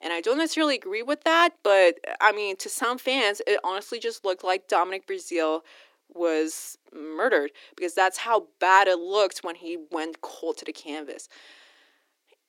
And I don't necessarily agree with that. But I mean, to some fans, it honestly just looked like Dominic Brazil was murdered because that's how bad it looked when he went cold to the canvas.